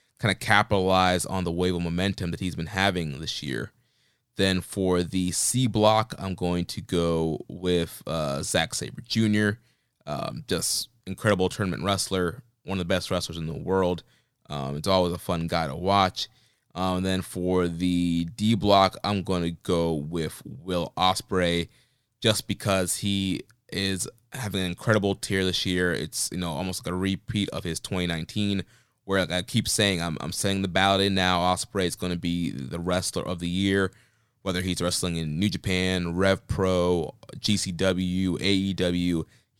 kind of capitalize on the wave of momentum that he's been having this year. Then for the C block, I'm going to go with uh, Zach Sabre Jr. Um, just incredible tournament wrestler, one of the best wrestlers in the world. Um, it's always a fun guy to watch and um, then for the d block i'm going to go with will osprey just because he is having an incredible tier this year it's you know almost like a repeat of his 2019 where like, i keep saying i'm, I'm saying the ballot in now osprey is going to be the wrestler of the year whether he's wrestling in new japan rev pro gcw aew